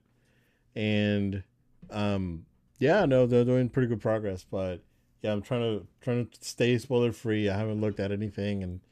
and um yeah i know they're doing pretty good progress but yeah i'm trying to trying to stay spoiler free i haven't looked at anything and